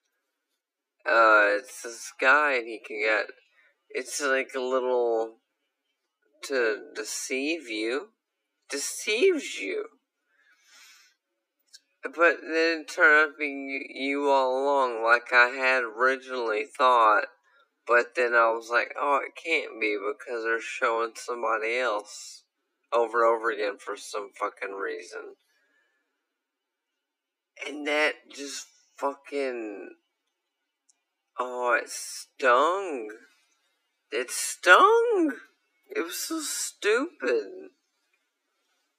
uh it's this guy and he can get it's like a little to deceive you deceives you but then it turned up being you all along like i had originally thought but then I was like, "Oh, it can't be because they're showing somebody else over and over again for some fucking reason," and that just fucking, oh, it stung. It stung. It was so stupid.